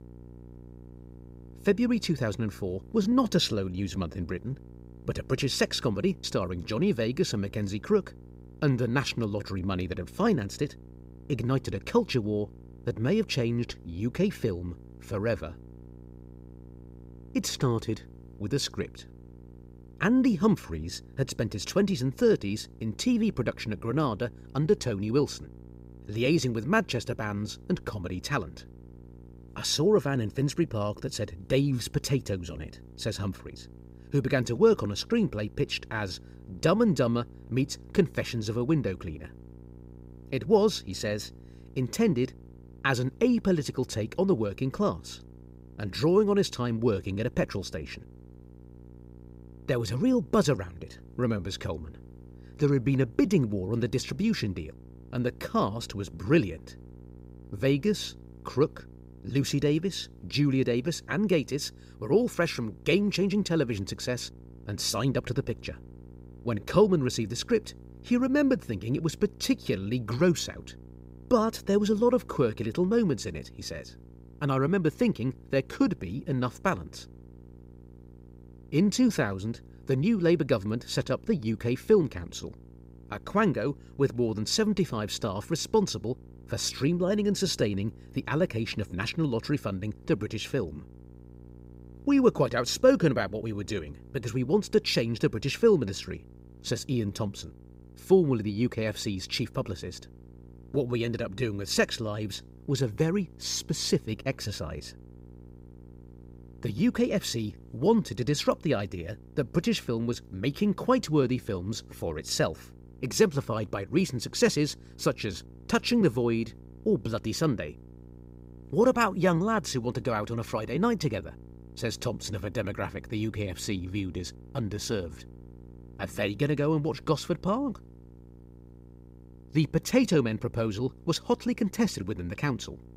February 2004 was not a slow news month in Britain, but a British sex comedy starring Johnny Vegas and Mackenzie Crook, and the National Lottery money that had financed it, ignited a culture war that may have changed UK film forever. It started with a script. Andy Humphreys had spent his twenties and thirties in TV production at Granada under Tony Wilson, liaising with Manchester bands and comedy talent. I saw a van in Finsbury Park that said Dave's Potatoes on it, says Humphreys, who began to work on a screenplay pitched as Dumb and Dumber meets Confessions of a Window Cleaner. It was, he says, intended as an apolitical take on the working class and drawing on his time working at a petrol station. There was a real buzz around it, remembers Coleman. There had been a bidding war on the distribution deal, and the cast was brilliant. Vegas, Crook, Lucy Davis, Julia Davis, and Gatis were all fresh from game changing television success and signed up to the picture. When Coleman received the script, he remembered thinking it was particularly gross out. But there was a lot of quirky little moments in it, he says. And I remember thinking there could be enough balance. In 2000, the new Labour government set up the UK Film Council, a quango with more than 75 staff responsible. For streamlining and sustaining the allocation of national lottery funding to British film. We were quite outspoken about what we were doing because we wanted to change the British film industry, says Ian Thompson, formerly the UKFC's chief publicist. What we ended up doing with Sex Lives was a very specific exercise. The UKFC wanted to disrupt the idea that British film was making quite worthy films for itself, exemplified by recent successes such as. Touching the Void, or Bloody Sunday. What about young lads who want to go out on a Friday night together? says Thompson of a demographic the UKFC viewed as underserved. Are they going to go and watch Gosford Park? The Potato Men proposal was hotly contested within the council.